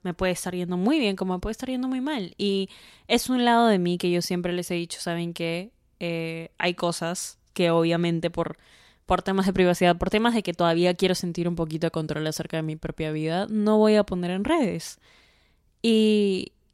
me puede estar yendo muy bien como me puede estar yendo muy mal y es un lado de mí que yo siempre les he dicho saben que eh, hay cosas que obviamente por por temas de privacidad, por temas de que todavía quiero sentir un poquito de control acerca de mi propia vida, no voy a poner en redes. Y.